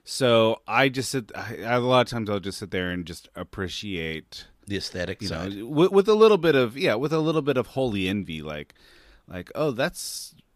So I just sit... A lot of times I'll just sit there and just appreciate... The aesthetic you side. Know, with, with a little bit of... Yeah, with a little bit of holy envy, like, like oh, that's...